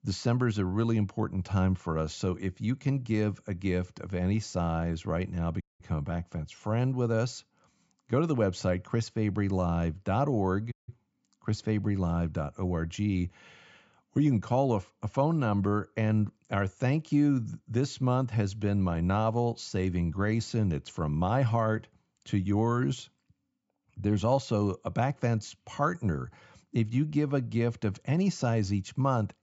December is a really important time for us. So if you can give a gift of any size right now, become a back fence friend with us, go to the website, chrisfabrylive.org. ChrisFabryLive.org, where you can call a, f- a phone number. And our thank you th- this month has been my novel, Saving Grayson. It's from my heart to yours. There's also a Back fence partner. If you give a gift of any size each month,